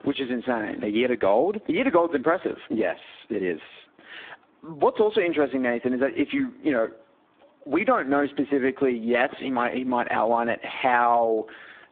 Which is insane. A year to gold. A year to gold's impressive. Yes, it is. What's also interesting, Nathan, is that if you you know we don't know specifically yet. He might he might outline it how.